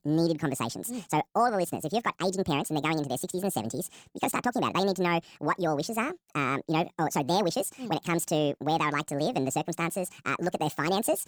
needed conversations mm. so all the listeners if you've got aging parents and they're going into their 60s and 70s you've got to start talking about it they need to know what your wishes are um, you know or so their wishes mm. when it comes to where they would like to live and the circumstances uh, look at their finances